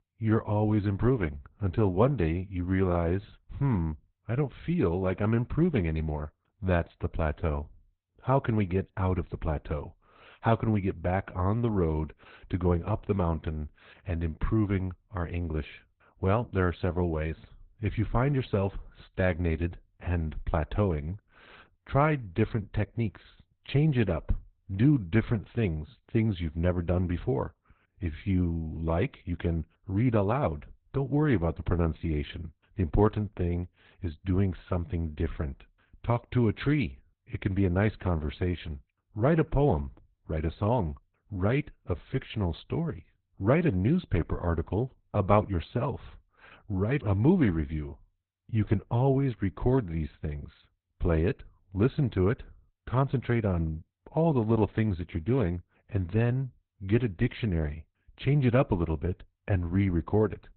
You're always improving until one day you realize, hmm, I don't feel like I'm improving anymore. That's the plateau. How can we get out of the plateau? How can we get back on the road to going up the mountain and improving our English? Well, there are several ways. If you find yourself stagnated and plateauing, try different techniques. Change it up. Do different things, things you've never done before. If you like, you can read aloud. Don't worry about the pronunciation. The important thing is doing something different. Talk to a tree. It can be a nice conversation. Write a poem. Write a song. Write a fictional story. Write a newspaper article about yourself. Write a movie review. You can always record these things. Play it. Listen to it. Concentrate on all the little things that you're doing. And then get a dictionary. Change it up a little bit and re-record it.